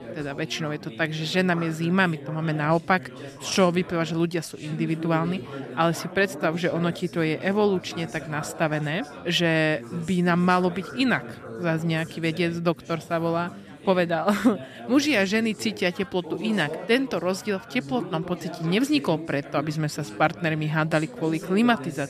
teda väčšinou je to tak, že nám je zima, my to máme naopak, z čoho vypráva, že ľudia sú individuálni, ale si predstav, že ono ti to je evolučne tak nastavené, že by nám malo byť inak. Zaz nejaký vedec, doktor sa volá, povedal, muži a ženy cítia teplotu inak. Tento rozdiel v teplotnom pocite nevznikol preto, aby sme sa s partnermi hádali kvôli